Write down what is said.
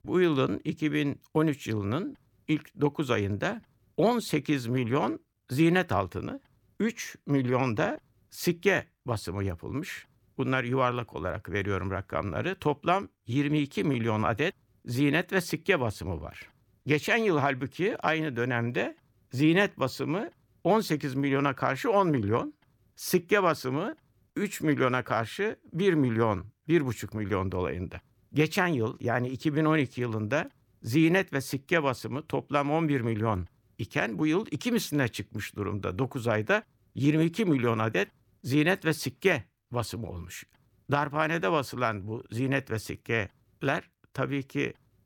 Bu yılın 2013 yılının ilk 9 ayında 18 milyon ziynet altını, 3 milyon da sikke basımı yapılmış. Bunlar yuvarlak olarak veriyorum rakamları. Toplam 22 milyon adet zinet ve sikke basımı var. Geçen yıl halbuki aynı dönemde zinet basımı 18 milyona karşı 10 milyon, sikke basımı 3 milyona karşı 1 milyon, 1,5 milyon dolayında. Geçen yıl yani 2012 yılında zinet ve sikke basımı toplam 11 milyon iken bu yıl 2 misline çıkmış durumda. 9 ayda 22 milyon adet zinet ve sikke basımı olmuş. Darphanede basılan bu zinet ve sikkeler tabii ki